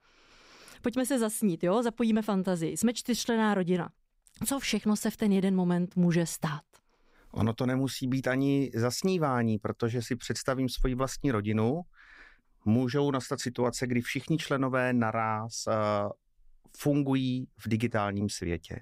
pojďme se zasnít, jo, zapojíme fantazii. Jsme čtyřčlená rodina. Co všechno se v ten jeden moment může stát? Ono to nemusí být ani zasnívání, protože si představím svoji vlastní rodinu můžou nastat situace, kdy všichni členové naraz uh, fungují v digitálním světě.